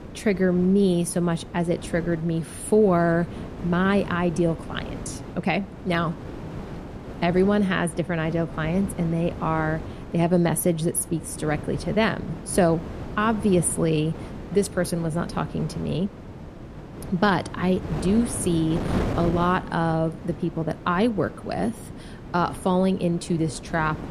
trigger me so much as it triggered me for my ideal client okay now everyone has different ideal clients and they are they have a message that speaks directly to them so obviously this person was not talking to me but i do see a lot of the people that i work with uh, falling into this trap